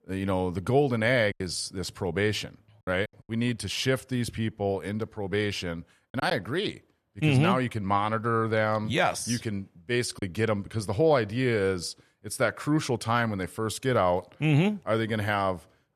you know the golden egg is this probation right we need to shift these people into probation and i agree because mm-hmm. now you can monitor them yes you can basically get them because the whole idea is it's that crucial time when they first get out mm-hmm. are they going to have